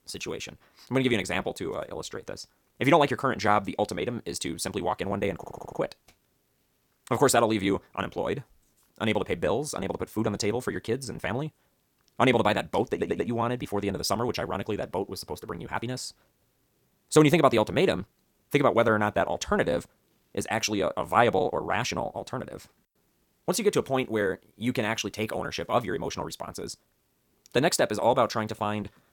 situation. I'm going to give you an example to uh, illustrate this. If you don't like your current job, the ultimatum is to simply walk in one day and quit. Of course, that'll leave you unemployed, unable to pay bills, unable to put food on the table for your kids and family, unable to buy that boat that you wanted before the end of the summer, which ironically, that boat was supposed to bring you happiness. So when you think about the ultimatum, think about whether or not that alternative. Is actually a, a viable or rational alternative. Once you get to a point where you can actually take ownership of your emotional responses, the next step is all about trying to find